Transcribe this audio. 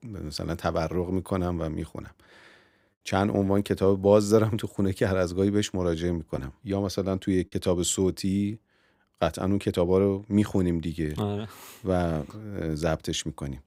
مثلا تبرق میکنم و میخونم چند عنوان کتاب باز دارم تو خونه که هر از گاهی بهش مراجعه میکنم یا مثلا توی کتاب صوتی قطعا اون کتابا رو میخونیم دیگه و ضبطش میکنیم